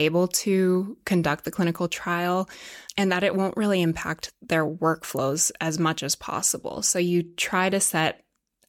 to conduct the clinical trial and that it won't really impact their workflows as much as possible. So you try to set